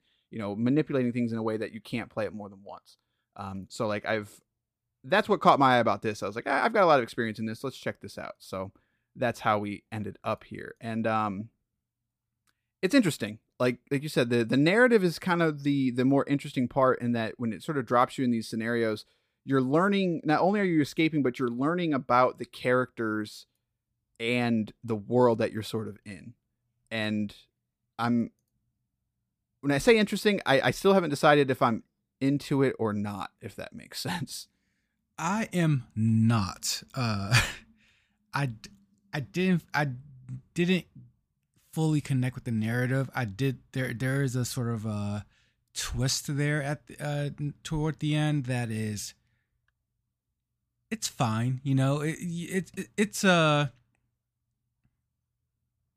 you know manipulating things in a way that you can't play it more than once. Um, so like I've that's what caught my eye about this. I was like, I've got a lot of experience in this. Let's check this out. So that's how we ended up here. And um, it's interesting. Like, like you said, the, the narrative is kind of the, the more interesting part in that when it sort of drops you in these scenarios, you're learning, not only are you escaping, but you're learning about the characters and the world that you're sort of in. And I'm, when I say interesting, I, I still haven't decided if I'm into it or not, if that makes sense. I am not. Uh, I I didn't. I didn't fully connect with the narrative. I did. There, there is a sort of a twist there at the, uh, toward the end. That is, it's fine. You know, it, it it it's a